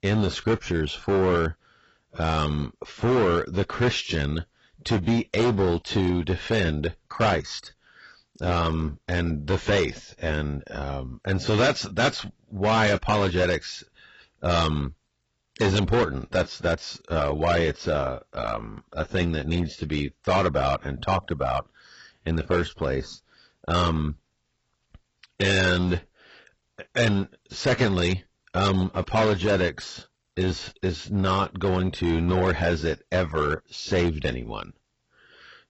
in the scriptures for, um, for the Christian, to be able to defend christ um, and the faith and um, and so that's that's why apologetics um, is important that's that's uh, why it's uh um, a thing that needs to be thought about and talked about in the first place um, and and secondly um, apologetics is is not going to nor has it ever saved anyone